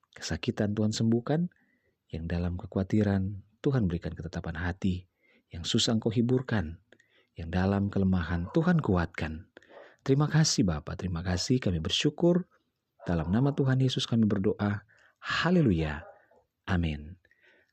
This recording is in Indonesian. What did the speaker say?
kesakitan, Tuhan sembuhkan. Yang dalam kekhawatiran, Tuhan berikan ketetapan hati. Yang susah, Engkau hiburkan. Yang dalam kelemahan, Tuhan kuatkan. Terima kasih, Bapak. Terima kasih, kami bersyukur. Dalam nama Tuhan Yesus, kami berdoa: Haleluya, Amin.